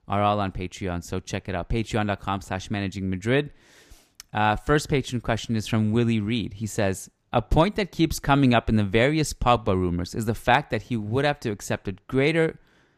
are all on patreon so check it out patreon.com slash managing madrid uh, first patron question is from willie reed he says a point that keeps coming up in the various pogba rumors is the fact that he would have to accept a greater